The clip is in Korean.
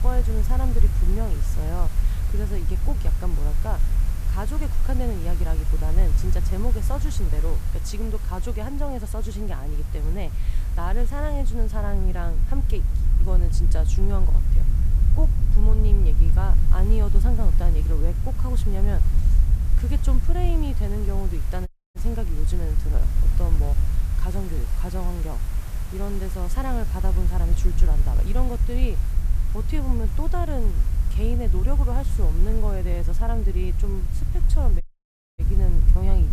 사람들이 분명히 있어요. 그래서 이게 꼭 약간 뭐랄까, 가족에 국한되는 이야기라기보다는 진짜 제목에 써주신 대로, 그러니까 지금도 가족에한정해서 써주신 게 아니기 때문에, 나를 사랑해주는 사람이랑 함께 있기. 이거는 진짜 중요한 것 같아요. 꼭 부모님 얘기가 아니어도 상관없다는 얘기를 왜꼭 하고 싶냐면, 그게 좀 프레임이 되는 경우도 있다는 생각이 요즘에는 들어요. 어떤 뭐, 가정교육, 가정환경, 이런데서 사랑을 받아본 사람이 줄줄 줄 안다. 막 이런 것들이 어떻게 보면 또 다른, 개인의 노력으로 할수 없는 거에 대해서 사람들이 좀 스펙처럼 매기는 경향이